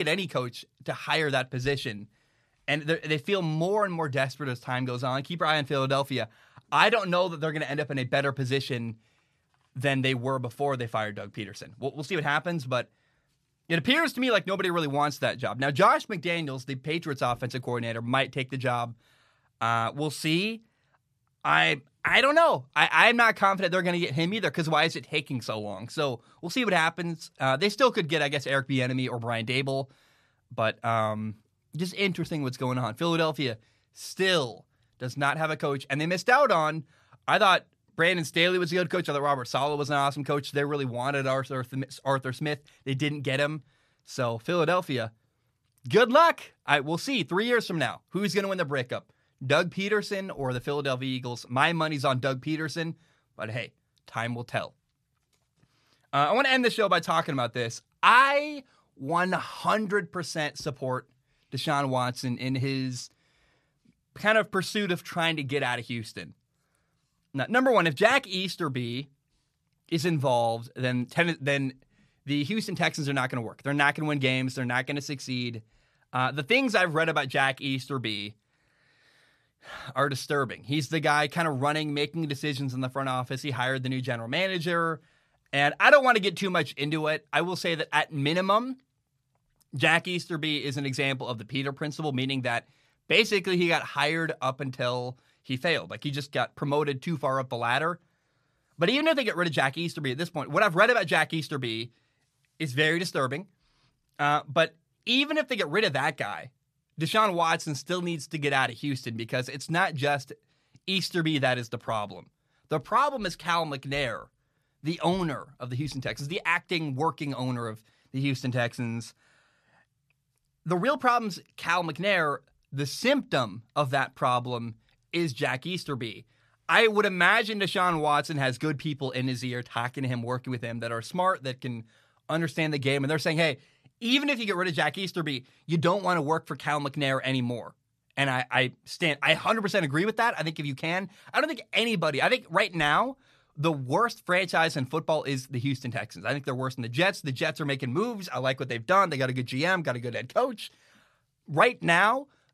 any coach to hire that position, and they feel more and more desperate as time goes on. Keep your eye on Philadelphia. I don't know that they're going to end up in a better position. Than they were before they fired Doug Peterson. We'll, we'll see what happens, but it appears to me like nobody really wants that job now. Josh McDaniels, the Patriots' offensive coordinator, might take the job. Uh, we'll see. I I don't know. I, I'm not confident they're going to get him either. Because why is it taking so long? So we'll see what happens. Uh, they still could get, I guess, Eric Bieniemy or Brian Dable. But um just interesting what's going on. Philadelphia still does not have a coach, and they missed out on. I thought brandon staley was the head coach i thought robert Sala was an awesome coach they really wanted arthur, arthur smith they didn't get him so philadelphia good luck right, we'll see three years from now who's going to win the breakup doug peterson or the philadelphia eagles my money's on doug peterson but hey time will tell uh, i want to end the show by talking about this i 100% support deshaun watson in his kind of pursuit of trying to get out of houston Number one, if Jack Easterby is involved, then ten, then the Houston Texans are not going to work. They're not going to win games. They're not going to succeed. Uh, the things I've read about Jack Easterby are disturbing. He's the guy kind of running, making decisions in the front office. He hired the new general manager, and I don't want to get too much into it. I will say that at minimum, Jack Easterby is an example of the Peter Principle, meaning that basically he got hired up until. He failed. Like he just got promoted too far up the ladder. But even if they get rid of Jack Easterby at this point, what I've read about Jack Easterby is very disturbing. Uh, but even if they get rid of that guy, Deshaun Watson still needs to get out of Houston because it's not just Easterby that is the problem. The problem is Cal McNair, the owner of the Houston Texans, the acting, working owner of the Houston Texans. The real problem is Cal McNair, the symptom of that problem is jack easterby i would imagine deshaun watson has good people in his ear talking to him working with him that are smart that can understand the game and they're saying hey even if you get rid of jack easterby you don't want to work for cal mcnair anymore and i i stand i 100% agree with that i think if you can i don't think anybody i think right now the worst franchise in football is the houston texans i think they're worse than the jets the jets are making moves i like what they've done they got a good gm got a good head coach right now